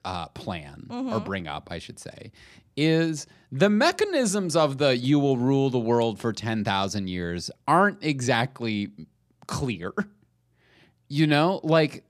uh, plan uh-huh. or bring up, I should say, is the mechanisms of the you will rule the world for ten thousand years aren't exactly clear. You know, like